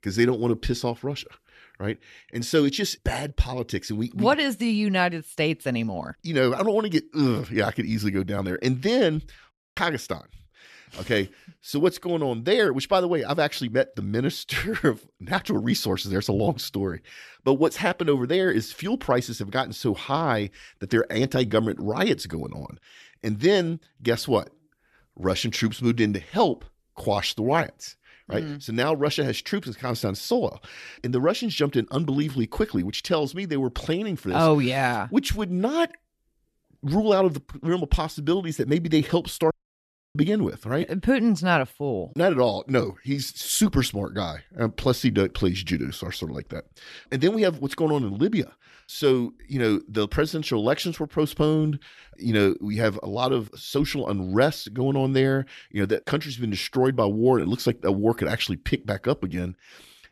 they don't want to piss off Russia, right? And so it's just bad politics and we, we What is the United States anymore? You know, I don't want to get ugh, yeah, I could easily go down there. And then Kazakhstan. Okay. so what's going on there, which by the way, I've actually met the Minister of Natural Resources there, it's a long story. But what's happened over there is fuel prices have gotten so high that there are anti-government riots going on. And then, guess what? Russian troops moved in to help quash the riots. Right? Mm. So now Russia has troops in Kazan's soil. And the Russians jumped in unbelievably quickly, which tells me they were planning for this. Oh, yeah. Which would not. Rule out of the realm of possibilities that maybe they help start begin with, right? And Putin's not a fool, not at all. No, he's super smart guy. And plus, he plays judo, so sort of like that. And then we have what's going on in Libya. So, you know, the presidential elections were postponed. You know, we have a lot of social unrest going on there. You know, that country's been destroyed by war, and it looks like the war could actually pick back up again.